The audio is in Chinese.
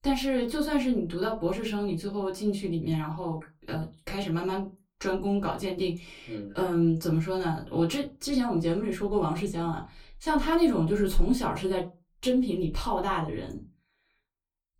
但是就算是你读到博士生，你最后进去里面，然后呃开始慢慢专攻搞鉴定，嗯，嗯怎么说呢？我之之前我们节目里说过王世襄啊，像他那种就是从小是在珍品里泡大的人。